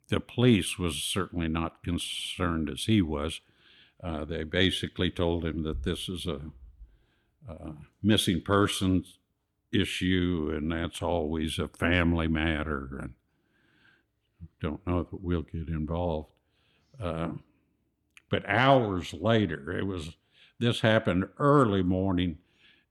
the police was certainly not concerned as he was. Uh, they basically told him that this is a uh, missing person's issue, and that's always a family matter and don't know if we'll get involved. Uh, but hours later, it was this happened early morning